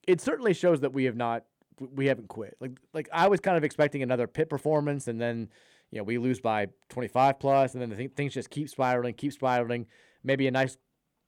it certainly shows that we have not, we haven't quit. Like, like I was kind of expecting another pit performance and then, you know, we lose by 25 plus and then the th- things just keep spiraling, keep spiraling, maybe a nice